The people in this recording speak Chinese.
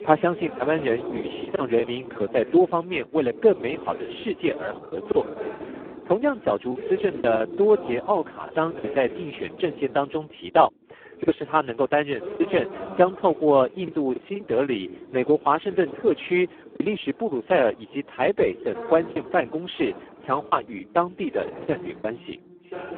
她相信台湾人与西藏人民可在多方面为了更美好的世界而合作。”同样角逐司政的多杰奥卡桑也在竞选政见当中提到：“若是他能够担任司政，将透过印度新德里、美国华盛顿特区、比利时布鲁塞尔以及台北等关键办公室，强化与当地的战略关系。”